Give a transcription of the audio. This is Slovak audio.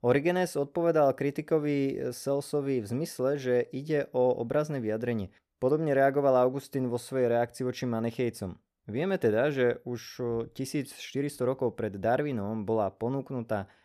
Origenes odpovedal kritikovi Celsovi v zmysle, že ide o obrazne vyjadrenie. Podobne reagoval Augustín vo svojej reakcii voči manejcom. Vieme teda, že už 1400 rokov pred Darwinom bola ponúknutá